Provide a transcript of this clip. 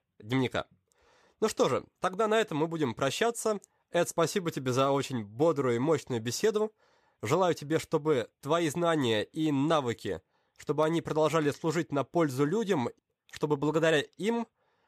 дневника. Ну что же, тогда на этом мы будем прощаться. Эд, спасибо тебе за очень бодрую и мощную беседу. Желаю тебе, чтобы твои знания и навыки, чтобы они продолжали служить на пользу людям, чтобы благодаря им